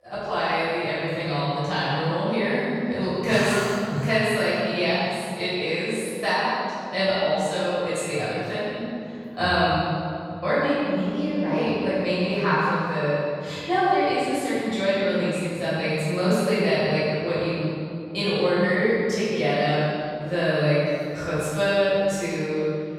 apply the everything all the time rule here because, like, yes, it is that, and also it's the other thing. Um, or maybe maybe you're right. Like maybe half of the No, there is a certain joy to releasing something. It's mostly that like what you in order to get up the like chutzpah to